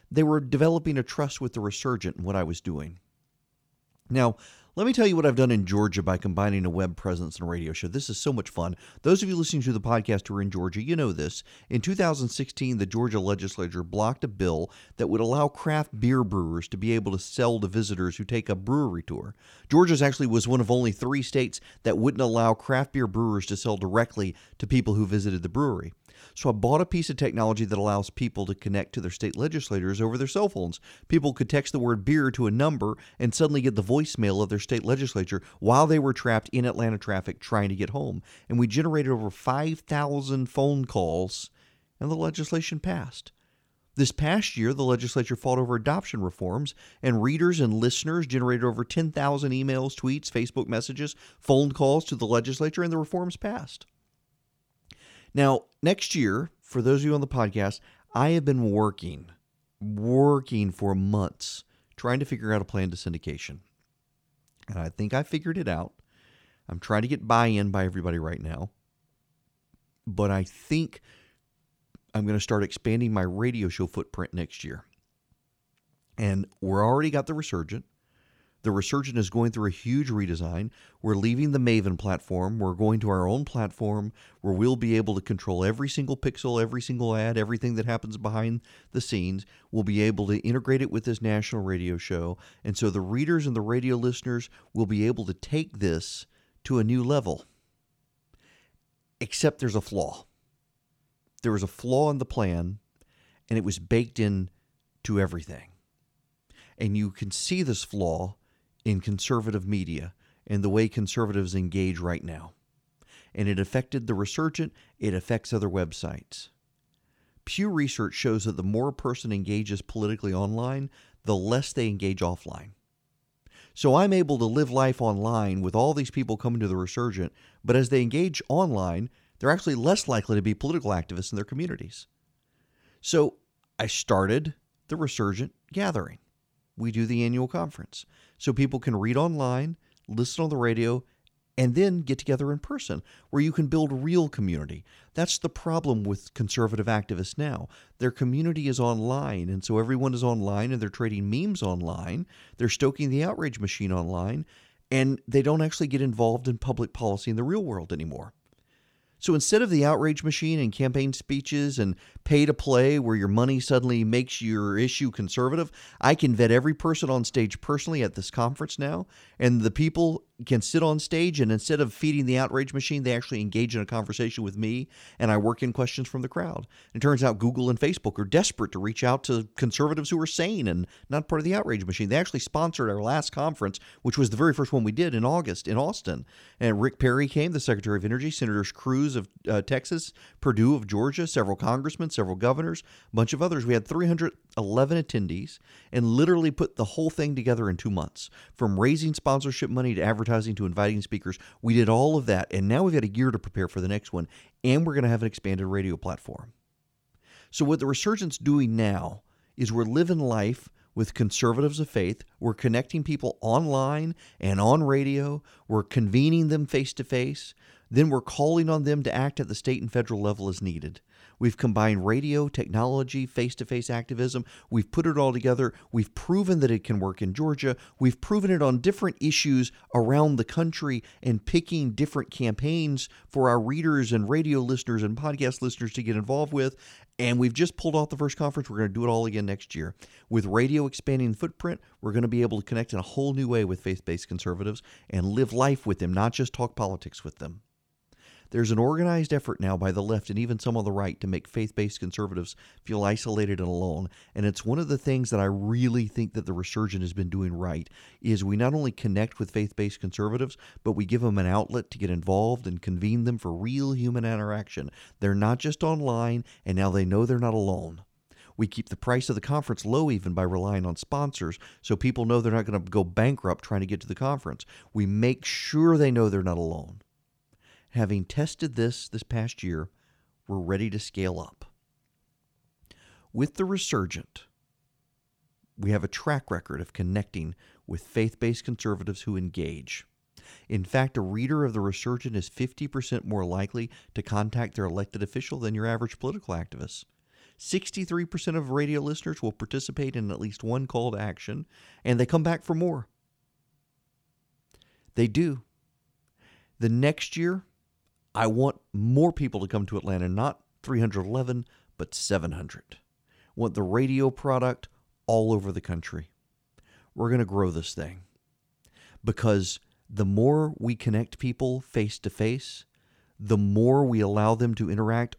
they were developing a trust with the resurgent in what i was doing now let me tell you what i've done in georgia by combining a web presence and a radio show this is so much fun those of you listening to the podcast who are in georgia you know this in 2016 the georgia legislature blocked a bill that would allow craft beer brewers to be able to sell to visitors who take a brewery tour georgia's actually was one of only three states that wouldn't allow craft beer brewers to sell directly to people who visited the brewery so I bought a piece of technology that allows people to connect to their state legislators over their cell phones. People could text the word beer to a number and suddenly get the voicemail of their state legislature while they were trapped in Atlanta traffic trying to get home. And we generated over 5,000 phone calls, and the legislation passed. This past year, the legislature fought over adoption reforms, and readers and listeners generated over 10,000 emails, tweets, Facebook messages, phone calls to the legislature, and the reforms passed. Now, next year, for those of you on the podcast, I have been working, working for months trying to figure out a plan to syndication. And I think I figured it out. I'm trying to get buy in by everybody right now. But I think I'm going to start expanding my radio show footprint next year. And we're already got the resurgent the resurgent is going through a huge redesign. we're leaving the maven platform. we're going to our own platform where we'll be able to control every single pixel, every single ad, everything that happens behind the scenes. we'll be able to integrate it with this national radio show. and so the readers and the radio listeners will be able to take this to a new level. except there's a flaw. there was a flaw in the plan. and it was baked in to everything. and you can see this flaw. In conservative media and the way conservatives engage right now. And it affected the resurgent, it affects other websites. Pew Research shows that the more a person engages politically online, the less they engage offline. So I'm able to live life online with all these people coming to the resurgent, but as they engage online, they're actually less likely to be political activists in their communities. So I started the resurgent gathering. We do the annual conference. So, people can read online, listen on the radio, and then get together in person, where you can build real community. That's the problem with conservative activists now. Their community is online, and so everyone is online and they're trading memes online, they're stoking the outrage machine online, and they don't actually get involved in public policy in the real world anymore. So instead of the outrage machine and campaign speeches and pay to play where your money suddenly makes your issue conservative, I can vet every person on stage personally at this conference now and the people. Can sit on stage and instead of feeding the outrage machine, they actually engage in a conversation with me, and I work in questions from the crowd. It turns out Google and Facebook are desperate to reach out to conservatives who are sane and not part of the outrage machine. They actually sponsored our last conference, which was the very first one we did in August in Austin. And Rick Perry came, the Secretary of Energy, Senators Cruz of uh, Texas, Purdue of Georgia, several congressmen, several governors, a bunch of others. We had 311 attendees and literally put the whole thing together in two months, from raising sponsorship money to average to inviting speakers. We did all of that, and now we've got a gear to prepare for the next one, and we're going to have an expanded radio platform. So what the resurgence doing now is we're living life with conservatives of faith. We're connecting people online and on radio. We're convening them face to face. Then we're calling on them to act at the state and federal level as needed. We've combined radio, technology, face to face activism. We've put it all together. We've proven that it can work in Georgia. We've proven it on different issues around the country and picking different campaigns for our readers and radio listeners and podcast listeners to get involved with. And we've just pulled off the first conference. We're going to do it all again next year. With radio expanding the footprint, we're going to be able to connect in a whole new way with faith based conservatives and live life with them, not just talk politics with them there's an organized effort now by the left and even some on the right to make faith-based conservatives feel isolated and alone. and it's one of the things that i really think that the resurgent has been doing right is we not only connect with faith-based conservatives, but we give them an outlet to get involved and convene them for real human interaction. they're not just online, and now they know they're not alone. we keep the price of the conference low, even by relying on sponsors, so people know they're not going to go bankrupt trying to get to the conference. we make sure they know they're not alone. Having tested this this past year, we're ready to scale up. With The Resurgent, we have a track record of connecting with faith based conservatives who engage. In fact, a reader of The Resurgent is 50% more likely to contact their elected official than your average political activist. 63% of radio listeners will participate in at least one call to action, and they come back for more. They do. The next year, I want more people to come to Atlanta, not 311, but 700. I want the radio product all over the country. We're going to grow this thing. Because the more we connect people face to face, the more we allow them to interact